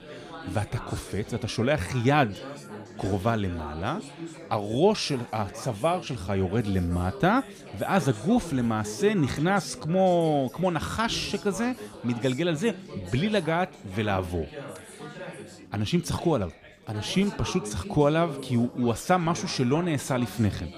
ואתה קופץ ואתה שולח יד קרובה למעלה, הראש של הצוואר שלך יורד למטה, ואז הגוף למעשה נכנס כמו, כמו נחש שכזה, מתגלגל על זה בלי לגעת ולעבור. אנשים צחקו עליו, אנשים פשוט צחקו עליו כי הוא, הוא עשה משהו שלא נעשה לפני כן.